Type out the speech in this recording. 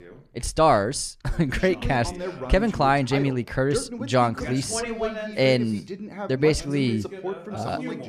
It stars a great cast Kevin Kline, Jamie Lee Curtis, John Cleese, and they're basically. Uh,